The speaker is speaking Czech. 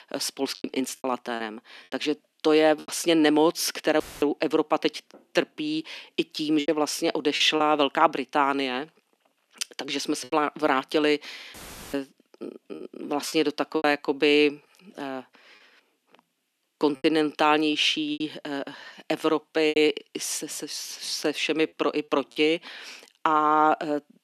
eh, s polským instalatérem. Takže to je vlastně nemoc, kterou, kterou Evropa teď trpí i tím, že vlastně odešla Velká Británie, takže jsme se vrátili eh, vlastně do takové jakoby, kontinentálnější Evropy se, se, se všemi pro i proti a